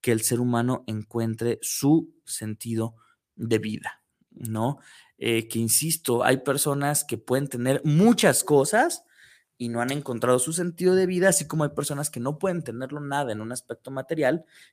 que el ser humano encuentre su sentido de vida, ¿no? Eh, que insisto, hay personas que pueden tener muchas cosas y no han encontrado su sentido de vida, así como hay personas que no pueden tenerlo nada en un aspecto material